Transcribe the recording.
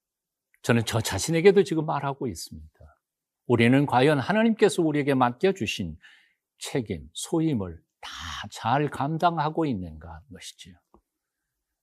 저는 저 자신에게도 지금 말하고 있습니다. 우리는 과연 하나님께서 우리에게 맡겨 주신 책임, 소임을 다잘 감당하고 있는가 무엇이지요?